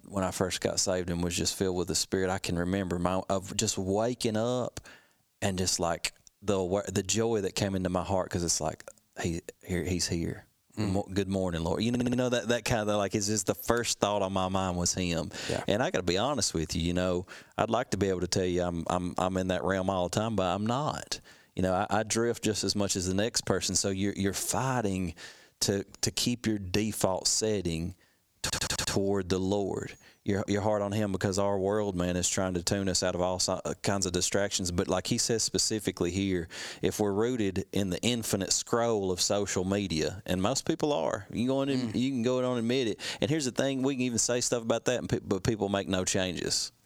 when i first got saved and was just filled with the spirit i can remember my of just waking up and just like the the joy that came into my heart because it's like he he's here Mm. Good morning, Lord. You know, that, that kind of like is just the first thought on my mind was Him. Yeah. And I got to be honest with you, you know, I'd like to be able to tell you I'm, I'm, I'm in that realm all the time, but I'm not. You know, I, I drift just as much as the next person. So you're, you're fighting to to keep your default setting toward the Lord. You're, you're hard on him because our world, man, is trying to tune us out of all so, kinds of distractions. But like he says specifically here, if we're rooted in the infinite scroll of social media, and most people are, you go mm. in, you can go on and admit it. And here's the thing we can even say stuff about that, and pe- but people make no changes.